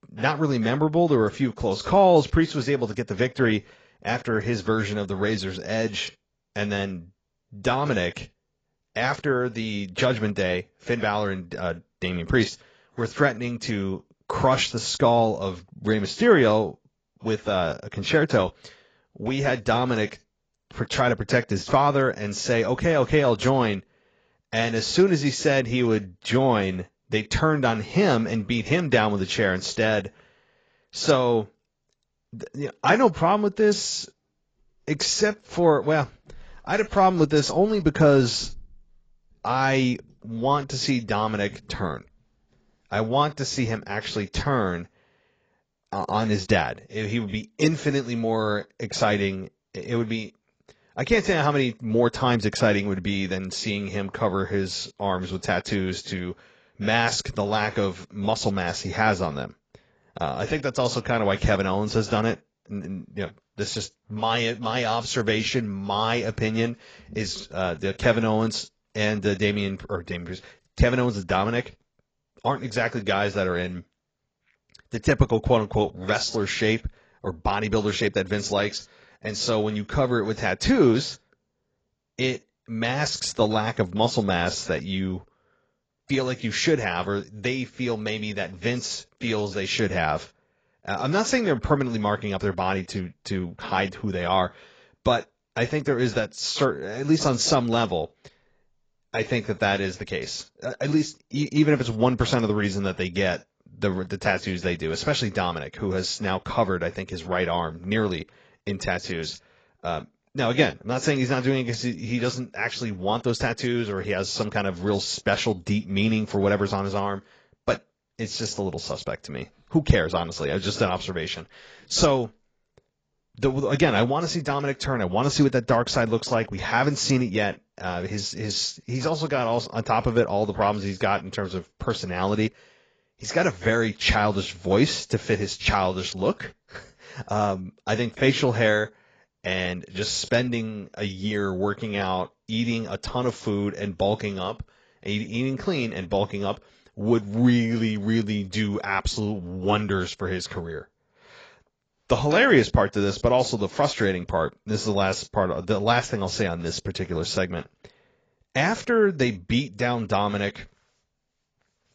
not really memorable. There were a few close calls. Priest was able to get the victory after his version of the Razor's Edge, and then Dominic, after the Judgment Day, Finn Balor and uh, Damian Priest were threatening to crush the skull of Rey Mysterio. With a, a concerto, we had Dominic pr- try to protect his father and say, "Okay, okay, I'll join." and as soon as he said he would join, they turned on him and beat him down with a chair instead. so th- you know, I had no problem with this except for well, I had a problem with this only because I want to see Dominic turn. I want to see him actually turn on his dad he would be infinitely more exciting it would be I can't say how many more times exciting it would be than seeing him cover his arms with tattoos to mask the lack of muscle mass he has on them uh, I think that's also kind of why Kevin Owens has done it and, and yeah you know, this is just my my observation my opinion is uh the Kevin Owens and the Damien or Damian, Kevin Owens and Dominic aren't exactly guys that are in the typical "quote unquote" wrestler shape or bodybuilder shape that Vince likes, and so when you cover it with tattoos, it masks the lack of muscle mass that you feel like you should have, or they feel maybe that Vince feels they should have. Uh, I'm not saying they're permanently marking up their body to to hide who they are, but I think there is that certain, at least on some level, I think that that is the case. At least, even if it's one percent of the reason that they get. The, the tattoos they do especially dominic who has now covered i think his right arm nearly in tattoos uh, now again i'm not saying he's not doing it because he, he doesn't actually want those tattoos or he has some kind of real special deep meaning for whatever's on his arm but it's just a little suspect to me who cares honestly it's just an observation so the, again i want to see dominic turn i want to see what that dark side looks like we haven't seen it yet uh his his he's also got all, on top of it all the problems he's got in terms of personality He's got a very childish voice to fit his childish look. Um, I think facial hair and just spending a year working out, eating a ton of food and bulking up, eating clean and bulking up would really, really do absolute wonders for his career. The hilarious part to this, but also the frustrating part, this is the last part, the last thing I'll say on this particular segment. After they beat down Dominic.